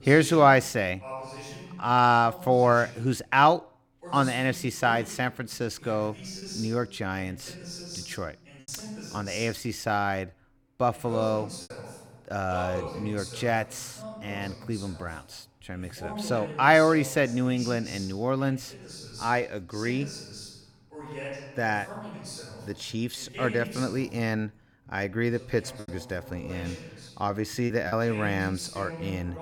Here's who I say uh, for who's out on the NFC side: San Francisco, New York Giants, Detroit. On the AFC side, Buffalo uh New York Jets and Cleveland Browns. Try to mix it up. So I already said New England and New Orleans. I agree that the Chiefs are definitely in. I agree that Pittsburgh is definitely in. Obviously the LA Rams are in.